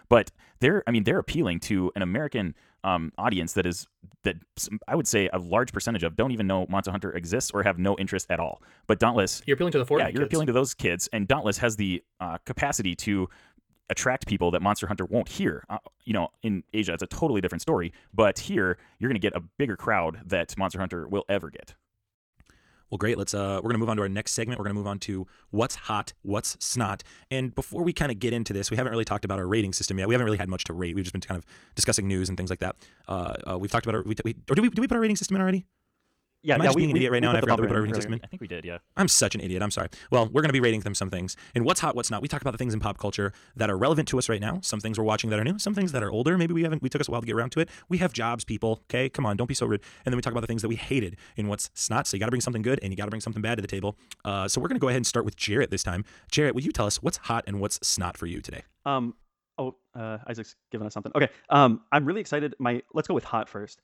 But they're, I mean, they're appealing to an American um, audience that is, that I would say a large percentage of don't even know Monster Hunter exists or have no interest at all. But Dauntless. You're appealing to the four. Yeah, the you're kids. appealing to those kids. And Dauntless has the uh, capacity to attract people that Monster Hunter won't hear. Uh, you know, in Asia, it's a totally different story. But here, you are going to get a bigger crowd that Monster Hunter will ever get. Well, great. Let's. Uh, we're going to move on to our next segment. We're going to move on to what's hot, what's snot. And before we kind of get into this, we haven't really talked about our rating system yet. We haven't really had much to rate. We've just been kind of discussing news and things like that. Uh, uh, we've talked about our. We, t- we. Or do we? Do we put our rating system in already? Yeah, am I yeah, just we, being an we, idiot right now? And the I forgot in that we put our reading earlier. system in. I think we did, yeah. I'm such an idiot. I'm sorry. Well, we're going to be rating them some things. And what's hot, what's not? We talk about the things in pop culture that are relevant to us right now. Some things we're watching that are new. Some things that are older. Maybe we haven't, we took us a while to get around to it. We have jobs, people. Okay. Come on. Don't be so rude. And then we talk about the things that we hated and what's snot. So you got to bring something good and you got to bring something bad to the table. Uh, so we're going to go ahead and start with Jarrett this time. Jarrett, will you tell us what's hot and what's snot for you today? Um oh, uh Isaac's giving us something. Okay. Um, I'm really excited. My let's go with hot first.